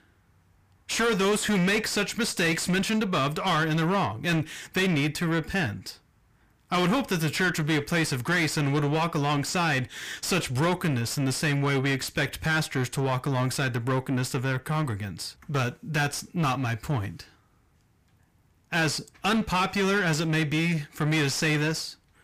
Sure, those who make such mistakes mentioned above are in the wrong, and they need to repent. I would hope that the church would be a place of grace and would walk alongside such brokenness in the same way we expect pastors to walk alongside the brokenness of their congregants, but that's not my point. As unpopular as it may be for me to say this,